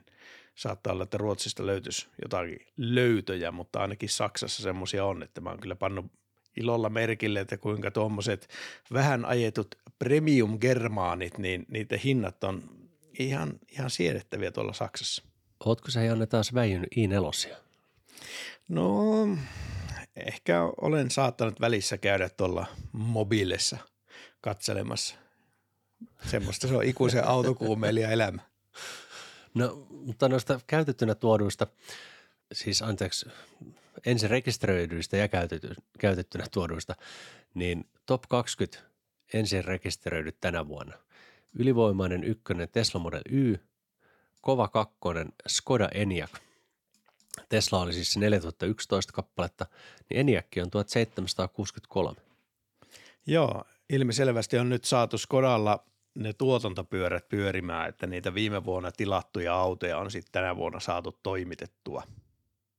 saattaa olla, että Ruotsista löytyisi jotakin löytöjä, mutta ainakin Saksassa semmoisia on, että mä oon kyllä pannut ilolla merkille, että kuinka tuommoiset vähän ajetut premium-germaanit, niin niitä hinnat on ihan, ihan siedettäviä tuolla Saksassa. Oletko sä Janne taas väijynyt i 4 No, ehkä olen saattanut välissä käydä tuolla mobiilissa katselemassa. Semmoista se on ikuisen autokuumelia elämä. No, mutta noista käytettynä tuoduista, siis anteeksi, ensin ja käytettynä tuoduista, niin top 20 ensin rekisteröidyt tänä vuonna. Ylivoimainen ykkönen Tesla Model Y, kova kakkonen Skoda Enyaq. Tesla oli siis 4011 kappaletta, niin Enyaq on 1763. Joo, ilmiselvästi on nyt saatu Skodalla ne tuotantopyörät pyörimään, että niitä viime vuonna tilattuja autoja on sitten tänä vuonna saatu toimitettua.